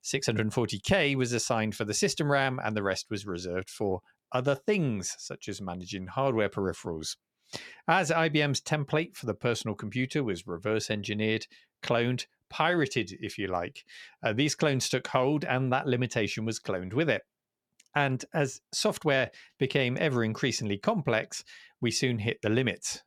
640k was assigned for the system RAM and the rest was reserved for other things, such as managing hardware peripherals. As IBM's template for the personal computer was reverse engineered, cloned, pirated, if you like, uh, these clones took hold and that limitation was cloned with it. And as software became ever increasingly complex, we soon hit the limits.